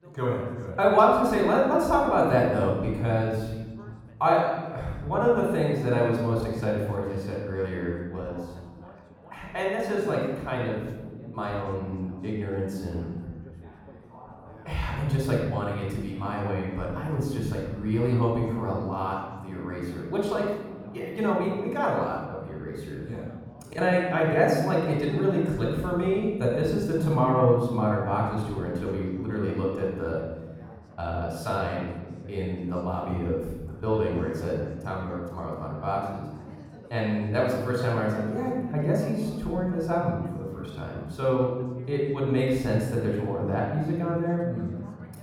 go ahead. Go ahead. I, well, I was going to say, let, let's talk about that though, because I, I one of the things that I was most excited for, as I said earlier, was and this is like kind of my own ignorance and and just like wanting it to be my way but i was just like really hoping for a lot of the eraser which like you know we we got a lot of the eraser yeah and i i guess like it didn't really click for me that this is the tomorrow's modern boxes tour until we literally looked at the uh, sign in the lobby of the building where it said tom york tomorrow's modern boxes and that was the first time where I was like, yeah, I guess he's touring this album for the first time. So it would make sense that there's more of that music on there. Mm.